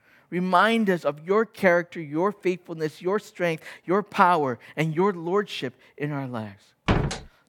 Remind us of your character, your faithfulness, your strength, your power, and your Lordship in our lives.